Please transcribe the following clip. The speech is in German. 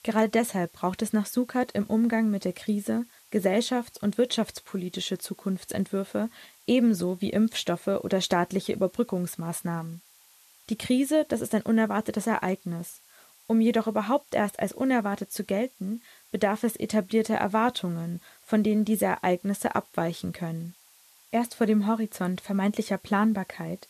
Gerade deshalb braucht es nach Sukhart im Umgang mit der Krise gesellschafts- und wirtschaftspolitische Zukunftsentwürfe ebenso wie Impfstoffe oder staatliche Überbrückungsmaßnahmen. Die Krise, das ist ein unerwartetes Ereignis, um jedoch überhaupt erst als unerwartet zu gelten, bedarf es etablierter Erwartungen, von denen diese Ereignisse abweichen können. Erst vor dem Horizont vermeintlicher Planbarkeit,